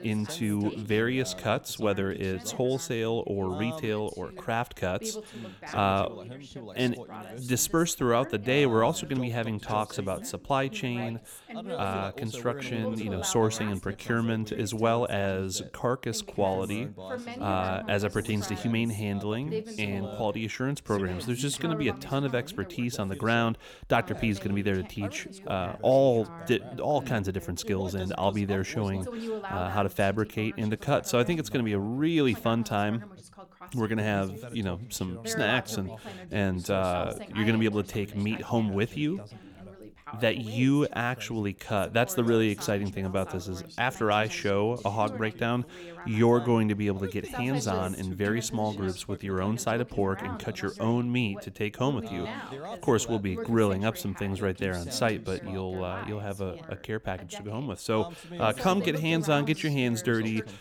into various cuts, whether it's wholesale or retail or craft cuts. Uh, and dispersed throughout the day, we're also going to be having talks about supply chain, uh, construction, you, know, sourcing and procurement as well as carcass quality. Uh, as it pertains to humane handling and quality assurance programs, there's just going to be a ton of expertise on the ground. Dr. P is going to be there to teach uh, all, di- all kinds of different skills, and I'll be there showing uh, how to fabricate and to cut. So I think it's going to be a really fun time. We're going to have you know some snacks, and, and uh, you're going to be able to take meat home with you. That you actually cut. That's the really exciting thing about this. Is after I show a hog breakdown, you're going to be able to get hands on in very small groups with your own side of pork and cut your own meat to take home with you. Of course, we'll be grilling up some things right there on site, but you'll uh, you'll have a, a care package to go home with. So, uh, come get hands on, get your hands dirty,